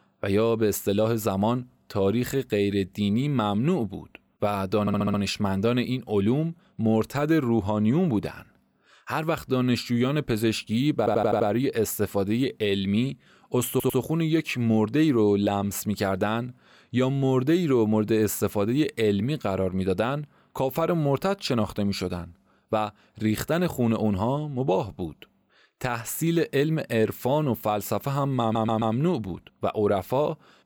و یا به اصطلاح زمان تاریخ غیر دینی ممنوع بود و دانشمندان این علوم مرتد روحانیون بودن. هر وقت دانشجویان پزشکی برای استفاده علمی استخون یک مردهی رو لمس می کردن یا مردهی رو مورد استفاده علمی قرار می دادن، کافر مرتد شناخته می شدن و ریختن خون اونها مباه بود. تحصیل علم عرفان و فلسفه هم ممنوع بود و عرفا